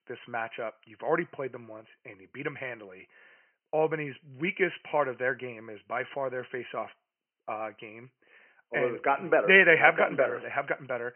this matchup you've already played them once and you beat them handily albany's weakest part of their game is by far their face-off uh, game and they've gotten better. They, they, they have, have gotten, gotten better. better. They have gotten better.